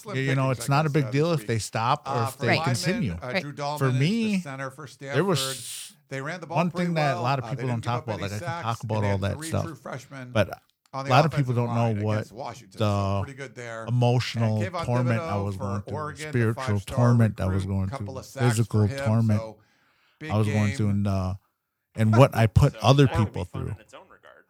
You know, it's not a big deal if they stop or if they right. continue. Right. For me, there was so. One thing that a lot of people don't talk about, like I can talk about all that stuff, but a lot of people don't know what the emotional torment I was going through, the spiritual torment I was going through, the physical torment I was going through, and uh, and what I put other people through.